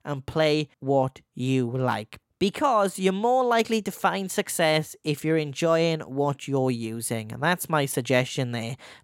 and play what you like. Because you're more likely to find success if you're enjoying what you're using, and that's my suggestion there.